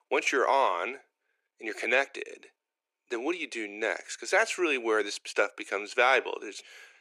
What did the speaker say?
once you're on, and you're connected, then what do you do next? Because that's really where this stuff becomes valuable. There's,